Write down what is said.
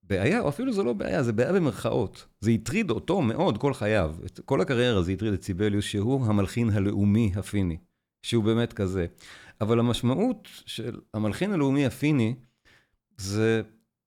או אפילו זו לא בעיה, זו בעיה במרכאות. זה הטריד אותו מאוד כל חייו, את כל הקריירה, זה הטריד את סיבליוס, שהוא המלחין הלאומי הפיני, שהוא באמת כזה. אבל המשמעות של המלחין הלאומי הפיני, זה